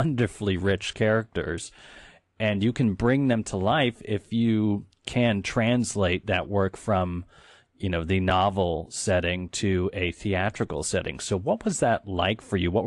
rich characters, and you can bring them to life if you can translate that work from you know the novel setting to a theatrical setting. so what was that like for you? What